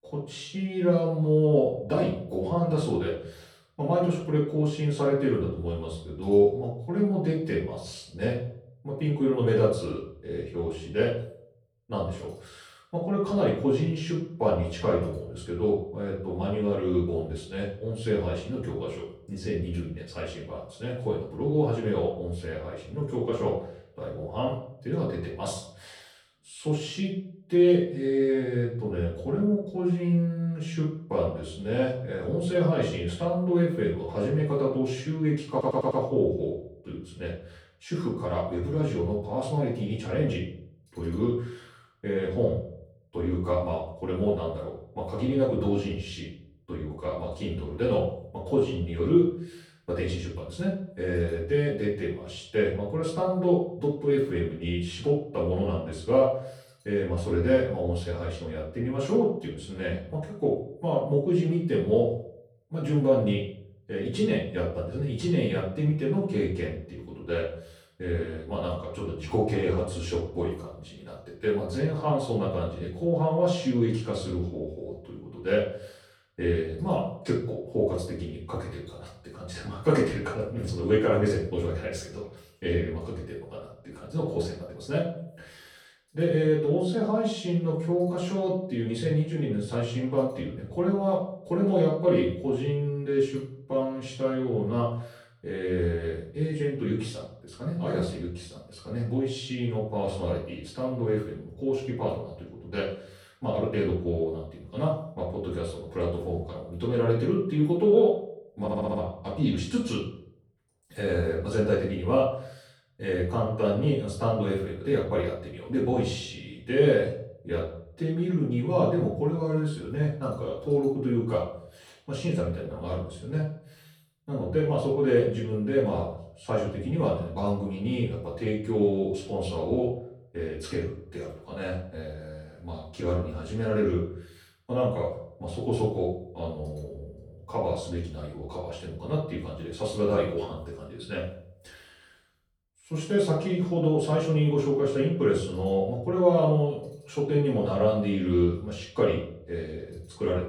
、こちらも第5版だそうで、まあ、毎年これ更新されているんだと思いますけど、まあ、これも出てますね。まあ、ピンク色の目立つ、えー、表紙で、何でしょう。まあ、これかなり個人出版に近いと思うんですけど、えー、とマニュアル本ですね。音声配信の教科書、2022年最新版ですね。声のブログを始めよう。音声配信の教科書、第5版っていうのが出てます。そしてでえー、っとね、これも個人出版ですね、えー。音声配信、スタンド FM、始め方と収益化方法というんですね、主婦からウェブラジオのパーソナリティにチャレンジという、えー、本というか、まあ、これもなんだろう、まあ、限りなく同人誌というか、まあ、Kindle での個人による、まあ、電子出版ですね、えー。で、出てまして、まあ、これはスタンド .fm に絞ったものなんですが、えー、まあそれでまあ音声配信をやってみましょうっていうですねまあ結構まあ目次見てもまあ順番に1年やったんですね1年やってみての経験っていうことでえまあなんかちょっと自己啓発書っぽい感じになっててまあ前半そんな感じで後半は収益化する方法ということでえまあ結構包括的にかけてるかなって感じでまあかけてるかなってその上から目線で申し訳ないですけどえまあかけてるのかなっていう感じの構成になってますね。でえー、と音声配信の教科書っていう2022年最新版っていうね、これは、これもやっぱり個人で出版したような、えー、エージェントユキさんですかね、綾瀬ユキさんですかね、ボイシーのパーソナリティ、スタンド FM の公式パートナーということで、まあ、ある程度こう、なんていうのかな、まあ、ポッドキャストのプラットフォームからも認められてるっていうことを、まあ、アピールしつつ、えーま、全体的には、えー、簡単にスタンド FM でやっぱりやってみようでボイシーでやってみるにはでもこれはあれですよねなんか登録というか、まあ、審査みたいなのがあるんですよねなのでまあそこで自分でまあ最終的には、ね、番組にやっぱ提供スポンサーを、えー、つけるってあるとかね、えー、まあ気軽に始められる、まあ、なんか、まあ、そこそこあのー、カバーすべき内容をカバーしてるのかなっていう感じでさすが第5版って感じですねそして先ほど最初にご紹介したインプレスの、まあ、これはあの書店にも並んでいる、まあ、しっかりえ作られ